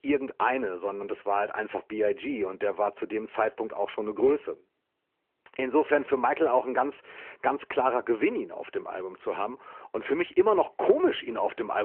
irgendeine, sondern das war halt einfach B.I.G. und der war zu dem Zeitpunkt auch schon eine Größe. Insofern für Michael auch ein ganz, ganz klarer Gewinn, ihn auf dem Album zu haben und für mich immer noch komisch, ihn auf dem